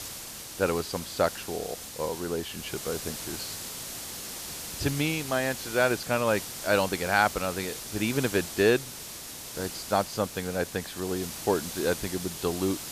that it was some sexual uh, relationship. I think is to me, my answer to that is kind of like I don't think it happened. I don't think, it but even if it did, it's not something that I think is really important. To, I think it would dilute